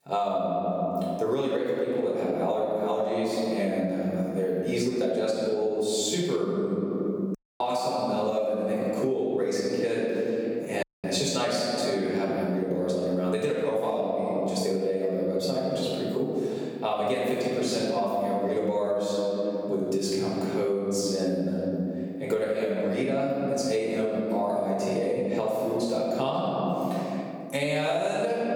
Um, they're really great for people that have aller- allergies and uh, they're easily digestible, super awesome, mellow, and they make a cool racing kit. And it's just nice to have Amrita bars laying around. They did a profile on me just the other day on their website, which is pretty cool. Um, again, 15% off Amrita bars with discount code Zen. And go to Amrita, it's A M R I T A, healthfoods.com. And